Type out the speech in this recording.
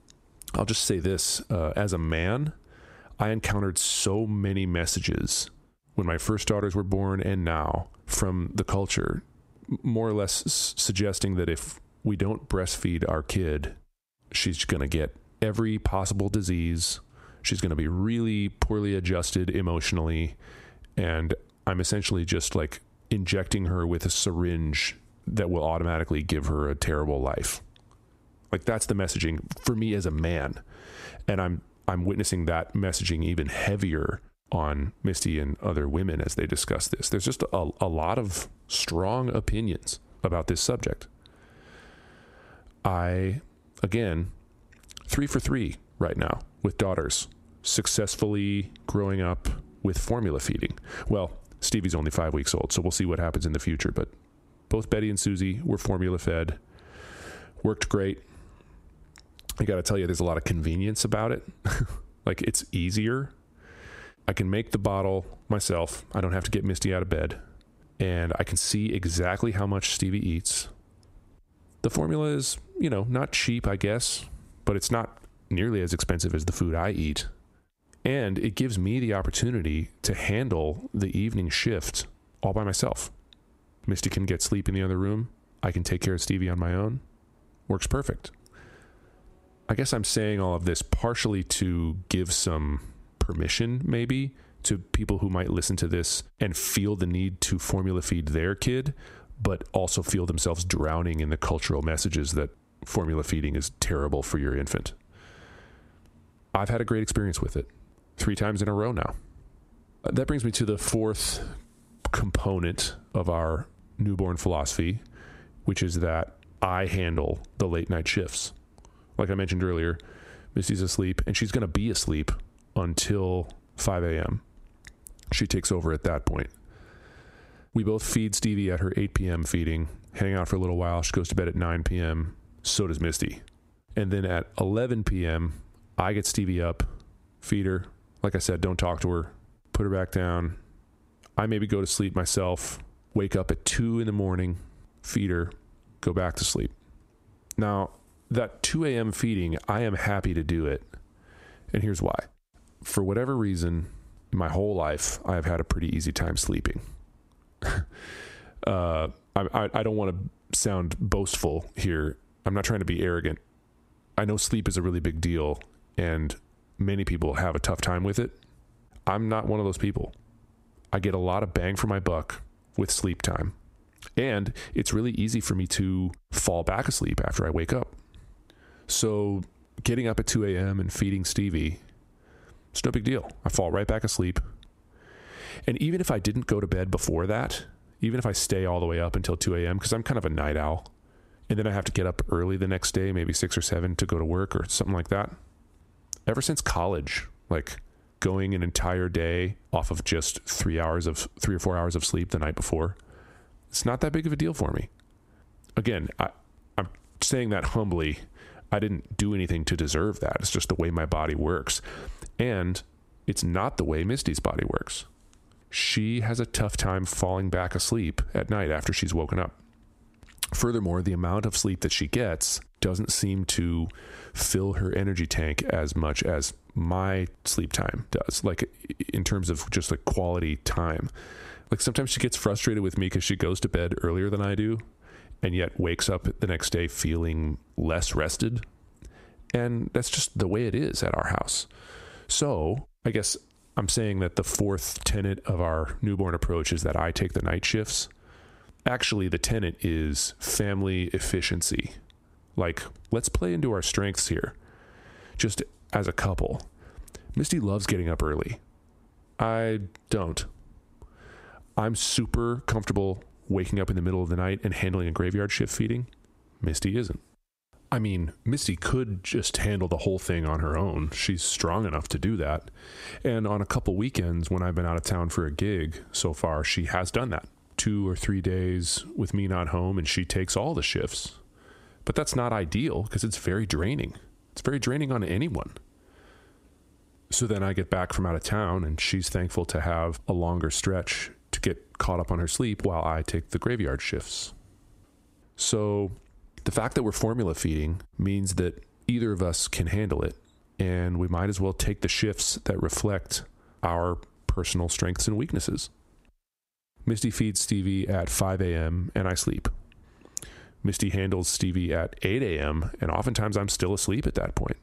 just say this uh, as a man i encountered so many messages when my first daughters were born and now from the culture more or less s- suggesting that if we don't breastfeed our kid she's going to get every possible disease. She's going to be really poorly adjusted emotionally and I'm essentially just like injecting her with a syringe that will automatically give her a terrible life. Like that's the messaging for me as a man. And I'm I'm witnessing that messaging even heavier on Misty and other women as they discuss this. There's just a, a lot of strong opinions about this subject. I Again, three for three right now with daughters successfully growing up with formula feeding. Well, Stevie's only five weeks old, so we'll see what happens in the future. But both Betty and Susie were formula fed. Worked great. I got to tell you, there's a lot of convenience about it. like it's easier. I can make the bottle myself. I don't have to get Misty out of bed. And I can see exactly how much Stevie eats. The formula is. You know, not cheap, I guess, but it's not nearly as expensive as the food I eat. And it gives me the opportunity to handle the evening shift all by myself. Misty can get sleep in the other room. I can take care of Stevie on my own. Works perfect. I guess I'm saying all of this partially to give some permission, maybe, to people who might listen to this and feel the need to formula feed their kid, but also feel themselves drowning in the cultural messages that. Formula feeding is terrible for your infant. I've had a great experience with it three times in a row now. That brings me to the fourth component of our newborn philosophy, which is that I handle the late night shifts. Like I mentioned earlier, Missy's asleep and she's going to be asleep until 5 a.m. She takes over at that point. We both feed Stevie at her 8 p.m. feeding, hang out for a little while. She goes to bed at 9 p.m. So does Misty, and then at 11 p.m., I get Stevie up, feed her. Like I said, don't talk to her. Put her back down. I maybe go to sleep myself. Wake up at two in the morning, feed her, go back to sleep. Now that 2 a.m. feeding, I am happy to do it, and here's why. For whatever reason, my whole life I have had a pretty easy time sleeping. uh, I I don't want to sound boastful here. I'm not trying to be arrogant. I know sleep is a really big deal and many people have a tough time with it. I'm not one of those people. I get a lot of bang for my buck with sleep time. And it's really easy for me to fall back asleep after I wake up. So, getting up at 2 a.m. and feeding Stevie, it's no big deal. I fall right back asleep. And even if I didn't go to bed before that, even if I stay all the way up until 2 a.m., because I'm kind of a night owl and then i have to get up early the next day maybe six or seven to go to work or something like that ever since college like going an entire day off of just three hours of three or four hours of sleep the night before it's not that big of a deal for me again I, i'm saying that humbly i didn't do anything to deserve that it's just the way my body works and it's not the way misty's body works she has a tough time falling back asleep at night after she's woken up Furthermore, the amount of sleep that she gets doesn't seem to fill her energy tank as much as my sleep time does, like in terms of just the quality time. Like sometimes she gets frustrated with me because she goes to bed earlier than I do and yet wakes up the next day feeling less rested. And that's just the way it is at our house. So I guess I'm saying that the fourth tenet of our newborn approach is that I take the night shifts. Actually, the tenant is family efficiency. Like, let's play into our strengths here, just as a couple. Misty loves getting up early. I don't. I'm super comfortable waking up in the middle of the night and handling a graveyard shift feeding. Misty isn't. I mean, Misty could just handle the whole thing on her own. She's strong enough to do that. And on a couple weekends, when I've been out of town for a gig so far, she has done that. Two or three days with me not home, and she takes all the shifts. But that's not ideal because it's very draining. It's very draining on anyone. So then I get back from out of town, and she's thankful to have a longer stretch to get caught up on her sleep while I take the graveyard shifts. So the fact that we're formula feeding means that either of us can handle it, and we might as well take the shifts that reflect our personal strengths and weaknesses. Misty feeds Stevie at 5 a.m. and I sleep. Misty handles Stevie at 8 a.m. and oftentimes I'm still asleep at that point.